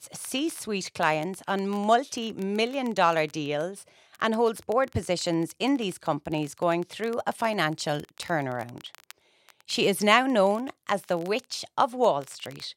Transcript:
C suite clients on multi million dollar deals and holds board positions in these companies going through a financial turnaround. She is now known as the witch of Wall Street,